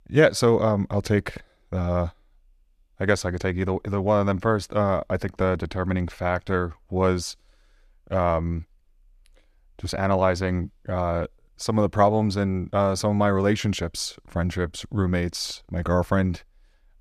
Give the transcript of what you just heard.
Yeah, so um I'll take uh I guess I could take either either one of them first. Uh I think the determining factor was um just analyzing uh some of the problems in uh some of my relationships, friendships, roommates, my girlfriend, uh